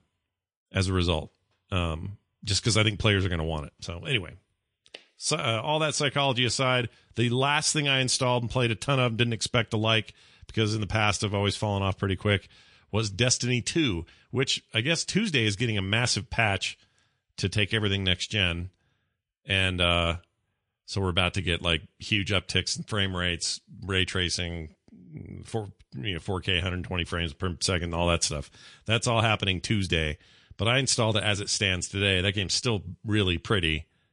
as a result um just because i think players are going to want it so anyway so uh, all that psychology aside the last thing i installed and played a ton of didn't expect to like because in the past i've always fallen off pretty quick was destiny 2 which i guess tuesday is getting a massive patch to take everything next gen and uh so we're about to get like huge upticks in frame rates ray tracing for you know 4k 120 frames per second all that stuff that's all happening tuesday but I installed it as it stands today. That game's still really pretty.